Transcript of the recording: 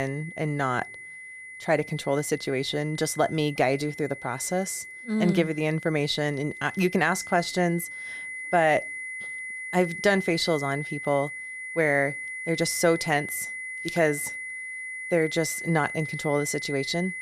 and not try to control the situation just let me guide you through the process Mm. And give you the information, and a- you can ask questions. But I've done facials on people where they're just so tense because they're just not in control of the situation